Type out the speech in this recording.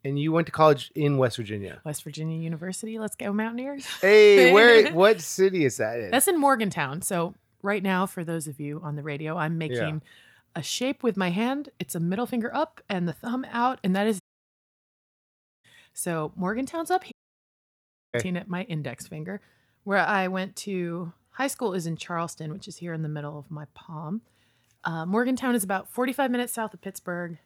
And you went to college in West Virginia? West Virginia University. Let's go, Mountaineers. Hey, where, what city is that in? That's in Morgantown. So, right now, for those of you on the radio, I'm making yeah. a shape with my hand. It's a middle finger up and the thumb out. And that is So, Morgantown's up here. pointing okay. at my index finger, where I went to high school is in Charleston, which is here in the middle of my palm. Uh, Morgantown is about 45 minutes south of Pittsburgh.